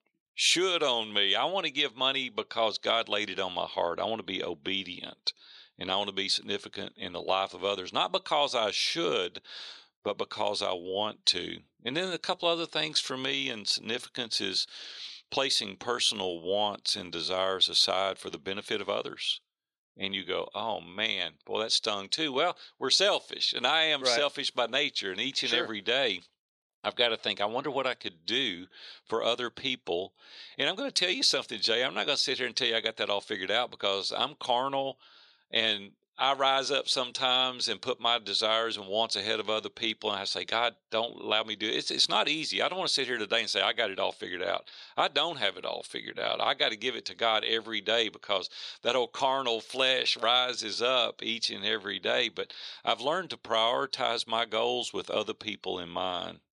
should on me. I want to give money because God laid it on my heart. I want to be obedient and I want to be significant in the life of others, not because I should. But because I want to. And then a couple other things for me and significance is placing personal wants and desires aside for the benefit of others. And you go, oh man, well, that stung too. Well, we're selfish, and I am right. selfish by nature. And each and sure. every day, I've got to think, I wonder what I could do for other people. And I'm going to tell you something, Jay. I'm not going to sit here and tell you I got that all figured out because I'm carnal and i rise up sometimes and put my desires and wants ahead of other people and i say god don't allow me to do it it's, it's not easy i don't want to sit here today and say i got it all figured out i don't have it all figured out i got to give it to god every day because that old carnal flesh rises up each and every day but i've learned to prioritize my goals with other people in mind